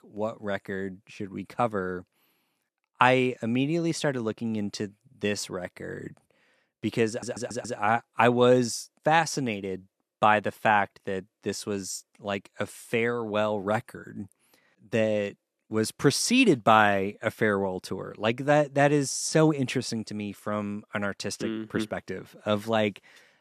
what record should we cover i immediately started looking into this record because i i was fascinated by the fact that this was like a farewell record that was preceded by a farewell tour like that that is so interesting to me from an artistic mm-hmm. perspective of like